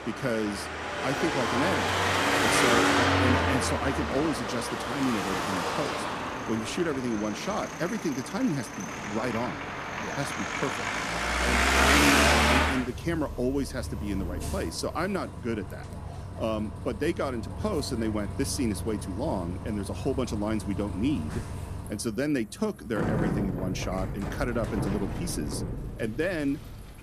because i think like an editor and so i and and so i can always adjust the timing of everything in post when you shoot everything in one shot, everything, the timing has to be right on. It yeah. has to be perfect. And I'm not, and the camera always has to be in the right place. So I'm not good at that. Um, but they got into posts and they went, this scene is way too long. And there's a whole bunch of lines we don't need. And so then they took their everything in one shot and cut it up into little pieces. And then